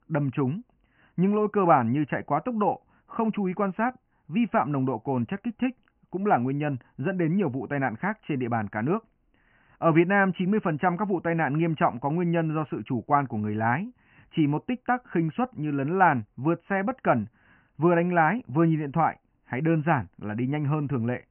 đâm trúng. Những lỗi cơ bản như chạy quá tốc độ, không chú ý quan sát, vi phạm nồng độ cồn chất kích thích cũng là nguyên nhân dẫn đến nhiều vụ tai nạn khác trên địa bàn cả nước. Ở Việt Nam, 90% các vụ tai nạn nghiêm trọng có nguyên nhân do sự chủ quan của người lái chỉ một tích tắc khinh suất như lấn làn, vượt xe bất cẩn, vừa đánh lái, vừa nhìn điện thoại, hãy đơn giản là đi nhanh hơn thường lệ